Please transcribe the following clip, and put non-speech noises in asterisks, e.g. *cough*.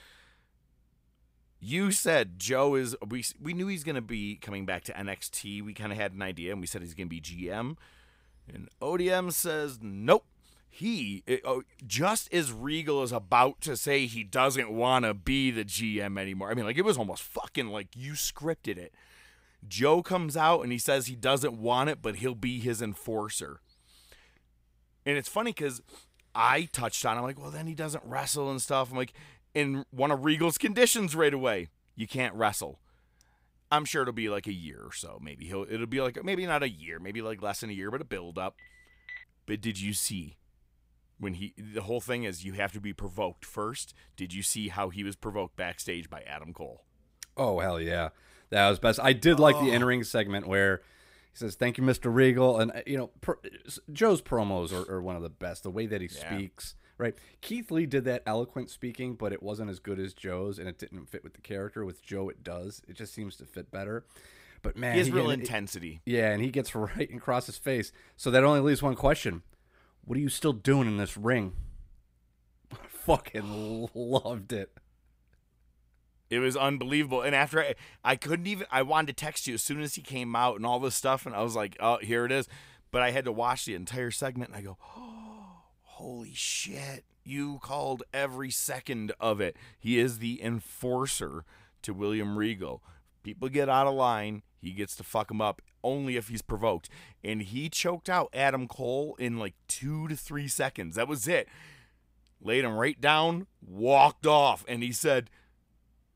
you said Joe is. We, we knew he's going to be coming back to NXT. We kind of had an idea and we said he's going to be GM. And ODM says, nope. He, it, oh, just as Regal is about to say he doesn't want to be the GM anymore. I mean, like, it was almost fucking like you scripted it. Joe comes out and he says he doesn't want it, but he'll be his enforcer. And it's funny because I touched on. It. I'm like, well, then he doesn't wrestle and stuff. I'm like, in one of Regal's conditions, right away, you can't wrestle. I'm sure it'll be like a year or so. Maybe he'll. It'll be like maybe not a year, maybe like less than a year, but a buildup. But did you see when he? The whole thing is you have to be provoked first. Did you see how he was provoked backstage by Adam Cole? Oh hell yeah, that was best. I did like oh. the entering segment where. He says, "Thank you, Mr. Regal." And you know, per, Joe's promos are, are one of the best. The way that he yeah. speaks, right? Keith Lee did that eloquent speaking, but it wasn't as good as Joe's, and it didn't fit with the character. With Joe, it does. It just seems to fit better. But man, his he he real had, intensity. It, yeah, and he gets right across his face. So that only leaves one question: What are you still doing in this ring? I fucking *gasps* loved it. It was unbelievable, and after I, I couldn't even. I wanted to text you as soon as he came out and all this stuff, and I was like, "Oh, here it is," but I had to watch the entire segment, and I go, oh, "Holy shit!" You called every second of it. He is the enforcer to William Regal. People get out of line, he gets to fuck them up only if he's provoked, and he choked out Adam Cole in like two to three seconds. That was it. Laid him right down, walked off, and he said.